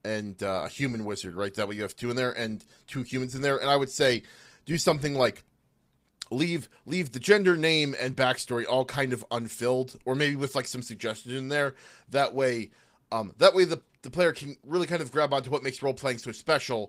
and a human wizard, right? That way you have two in there and two humans in there. And I would say, do something like leave leave the gender, name, and backstory all kind of unfilled, or maybe with like some suggestions in there. That way um, that way the the player can really kind of grab onto what makes role playing so special,